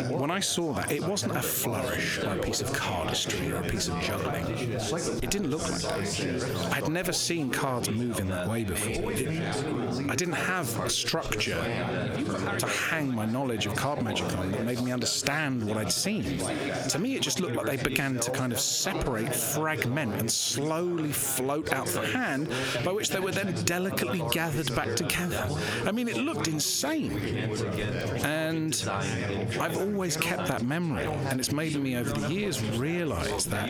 when i saw that it wasn't a flourish or a piece of cardistry or a piece of juggling it didn't look like that i had never seen cards move in that way before it i didn't have a structure to hang my knowledge of card magic on that made me understand what i'd seen to me it just looked like they began to kind of separate fragment and slowly float out the hand by which they were then delicately gathered back together i mean it looked insane and i've always kept that memory and it's made me over the years realize that